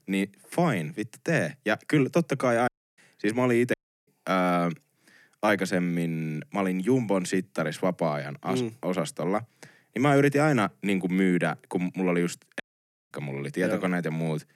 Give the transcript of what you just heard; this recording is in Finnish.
niin fine, vittu tee. Ja kyllä, totta kai aina. Siis mä olin itekin ää, aikaisemmin, mä olin Jumbon Sittaris vapaa-ajan mm. osastolla. Niin mä yritin aina niin kuin myydä, kun mulla oli just elektroniikka, mulla oli tietokoneet ja muut.